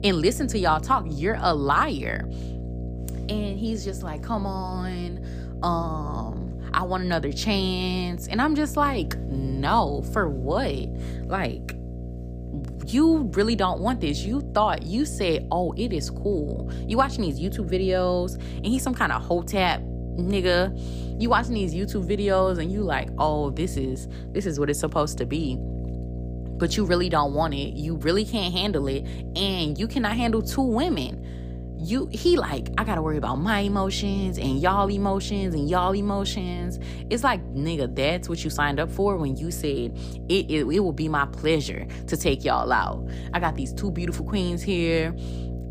and listened to y'all talk. You're a liar. And he's just like, Come on. Um, I want another chance. And I'm just like, no, for what? Like, you really don't want this you thought you said oh it is cool you watching these youtube videos and he's some kind of whole tap nigga you watching these youtube videos and you like oh this is this is what it's supposed to be but you really don't want it you really can't handle it and you cannot handle two women you he like I gotta worry about my emotions and y'all emotions and y'all emotions. It's like nigga, that's what you signed up for when you said it, it, it will be my pleasure to take y'all out. I got these two beautiful queens here.